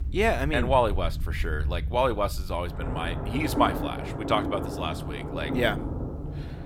Yeah, I mean, and Wally West for sure. Like Wally West has always been my—he's my Flash. We talked about this last week. Like, yeah.